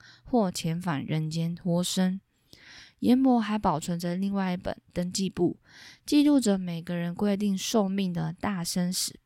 ，或遣返人间脱身。研磨还保存着另外一本登记簿，记录着每个人规定寿命的大生死